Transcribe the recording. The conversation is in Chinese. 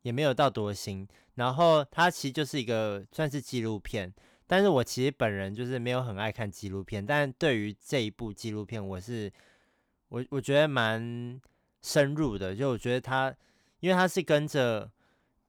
也没有到多新。然后它其实就是一个算是纪录片，但是我其实本人就是没有很爱看纪录片，但对于这一部纪录片我，我是我我觉得蛮深入的，就我觉得它因为它是跟着。